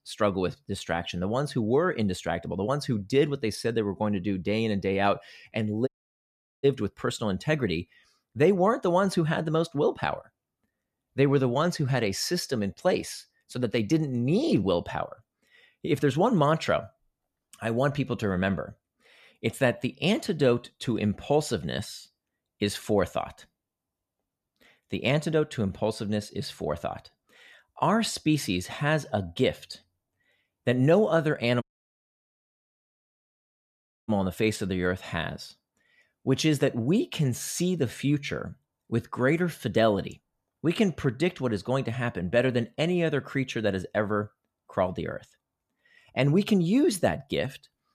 struggle with distraction, the ones who were indistractable, the ones who did what they said they were going to do day in and day out and lived with personal integrity, they weren't the ones who had the most willpower. They were the ones who had a system in place so that they didn't need willpower. If there's one mantra I want people to remember, it's that the antidote to impulsiveness is forethought. The antidote to impulsiveness is forethought. Our species has a gift that no other animal on the face of the earth has, which is that we can see the future with greater fidelity we can predict what is going to happen better than any other creature that has ever crawled the earth and we can use that gift